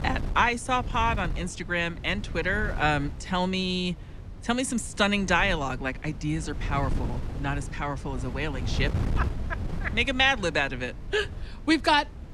at I saw pod on Instagram and Twitter. Um, tell, me, tell me some stunning dialogue like ideas are powerful, not as powerful as a whaling ship. Make a mad lib out of it. We've got